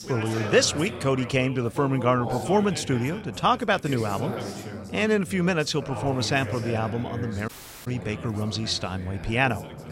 Earlier this week, Cody came to the Furman Garner Performance Studio to talk about the new album. And in a few minutes, he'll perform a sample of the album on the Mary Baker Rumsey Steinway piano.